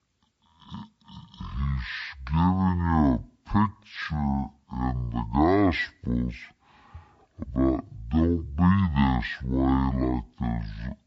He's giving you a picture in the Gospels about don't be this way, like there's